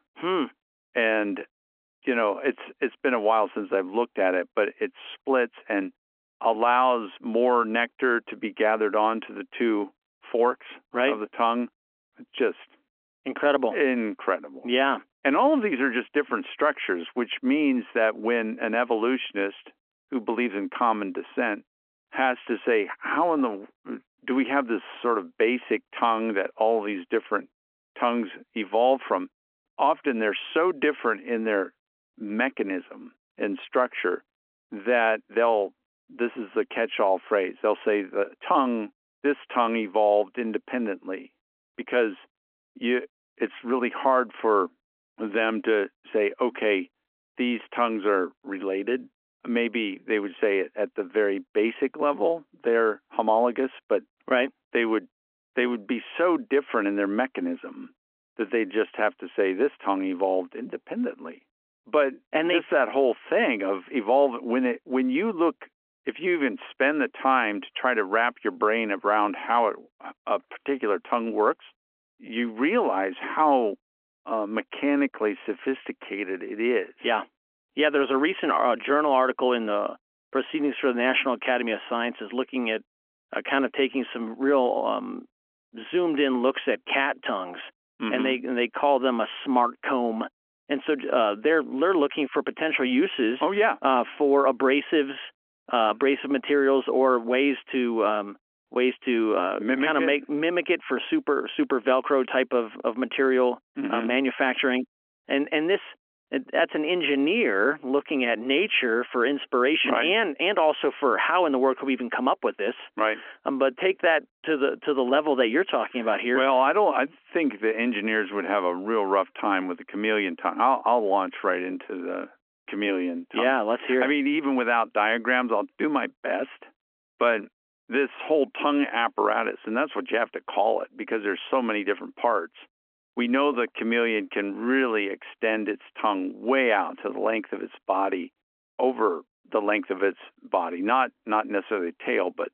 Hmm. And you know, it's it's been a while since I've looked at it, but it splits and allows more nectar to be gathered onto the two. Forks right. of the tongue, just incredible, incredible. Yeah, and all of these are just different structures, which means that when an evolutionist who believes in common descent has to say, "How in the do we have this sort of basic tongue that all of these different tongues evolve from?" Often they're so different in their mechanism and structure that they'll this is the catch-all phrase they'll say the tongue this tongue evolved independently because you it's really hard for them to say okay these tongues are related maybe they would say it at the very basic level they're homologous but right they would they would be so different in their mechanism that they just have to say this tongue evolved independently but and just f- that whole thing of evolve when it when you look if you even spend the time to try to wrap your brain around how it, a particular tongue works, you realize how uh, mechanically sophisticated it is. Yeah. Yeah. There's a recent uh, journal article in the Proceedings for the National Academy of Sciences looking at uh, kind of taking some real um, zoomed in looks at cat tongues. Mm-hmm. And they and they call them a smart comb. And so uh, they're, they're looking for potential uses oh, yeah. uh, for abrasives. Uh, abrasive materials or ways to, um, ways to, uh, kind of make mimic it for super, super velcro type of, of material mm-hmm. uh, manufacturing. And, and this, that's an engineer looking at nature for inspiration right. and, and also for how in the world could we even come up with this, right? Um, but take that to the, to the level that you're talking about here. Well, I don't, I think the engineers would have a real rough time with the chameleon time. I'll, I'll launch right into the, Chameleon tongue. yeah, let's hear it. I mean, even without diagrams, I'll do my best, but this whole tongue apparatus, and that's what you have to call it because there's so many different parts, we know the chameleon can really extend its tongue way out to the length of its body over the length of its body, not not necessarily the tail, but